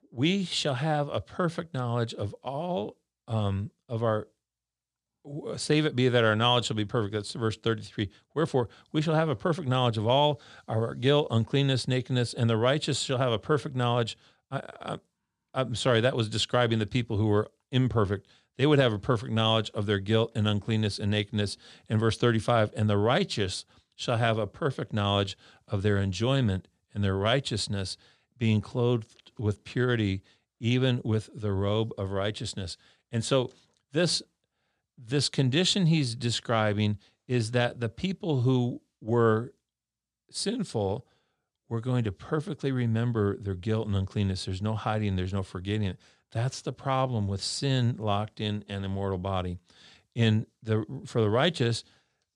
we shall have a perfect knowledge of all um, of our save it be that our knowledge shall be perfect that's verse 33 wherefore we shall have a perfect knowledge of all our guilt uncleanness nakedness and the righteous shall have a perfect knowledge I, I, i'm sorry that was describing the people who were imperfect they would have a perfect knowledge of their guilt and uncleanness and nakedness in verse 35 and the righteous shall have a perfect knowledge of their enjoyment and their righteousness being clothed with purity even with the robe of righteousness and so this this condition he's describing is that the people who were sinful were going to perfectly remember their guilt and uncleanness. There's no hiding, there's no forgetting it. That's the problem with sin locked in an immortal body. In the, for the righteous,